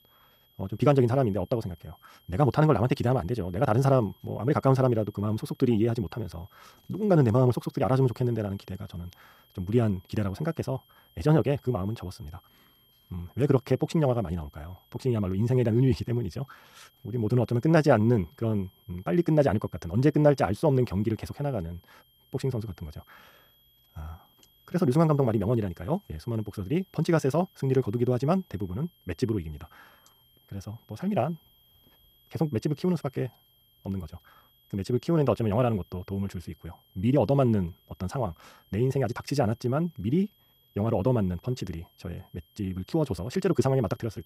어, 좀 비관적인 사람인데 없다고 생각해요. 내가 못하는 걸 남한테 기대하면 안 되죠. 내가 다른 사람, 뭐, 아무리 가까운 사람이라도 그 마음 속속들이 이해하지 못하면서 누군가는 내 마음을 속속들이 알아주면 좋겠는데라는 기대가 저는 좀 무리한 기대라고 생각해서 예전에 그 마음은 접었습니다. 음, 왜 그렇게 복싱 영화가 많이 나올까요? 복싱이야말로 인생에 대한 은유이기 때문이죠. 우리 모두는 어쩌면 끝나지 않는 그런 빨리 끝나지 않을 것 같은 언제 끝날지 알수 없는 경기를 계속 해나가는 복싱 선수 같은 거죠. 아, 그래서 류승환 감독 말이 명언이라니까요. 예, 수많은 복서들이 펀치가 세서 승리를 거두기도 하지만 대부분은 맷집으로 이깁니다. 그래서 뭐 삶이란 계속 맷집을 키우는 수밖에 없는 거죠. 그 맷집을 키우는데 어쩌면 영화라는 것도 도움을 줄수 있고요. 미리 얻어맞는 어떤 상황 내 인생에 아직 닥치지 않았지만 미리 영화로 얻어맞는 펀치들이 저의 맷집을 키워줘서 실제로 그 상황에 맞닥뜨렸을